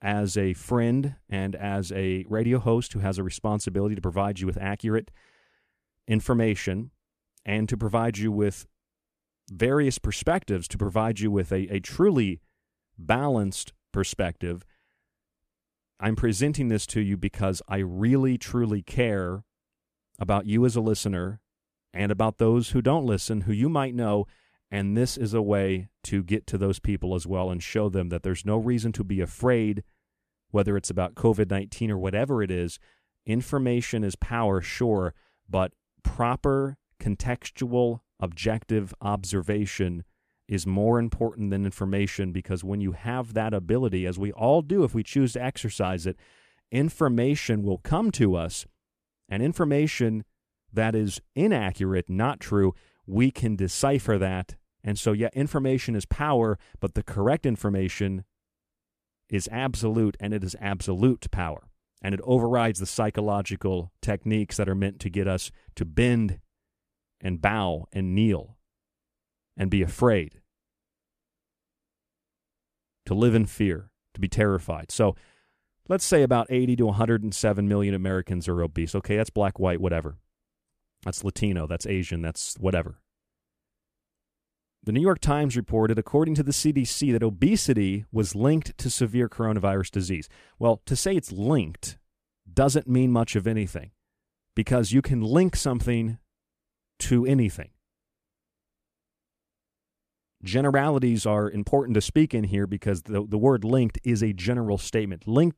as a friend and as a radio host who has a responsibility to provide you with accurate information and to provide you with various perspectives, to provide you with a, a truly balanced perspective. I'm presenting this to you because I really, truly care about you as a listener and about those who don't listen who you might know. And this is a way to get to those people as well and show them that there's no reason to be afraid, whether it's about COVID 19 or whatever it is. Information is power, sure, but proper contextual objective observation is more important than information because when you have that ability, as we all do, if we choose to exercise it, information will come to us and information that is inaccurate, not true. We can decipher that. And so, yeah, information is power, but the correct information is absolute, and it is absolute power. And it overrides the psychological techniques that are meant to get us to bend and bow and kneel and be afraid, to live in fear, to be terrified. So, let's say about 80 to 107 million Americans are obese. Okay, that's black, white, whatever that's latino that's asian that's whatever the new york times reported according to the cdc that obesity was linked to severe coronavirus disease well to say it's linked doesn't mean much of anything because you can link something to anything generalities are important to speak in here because the the word linked is a general statement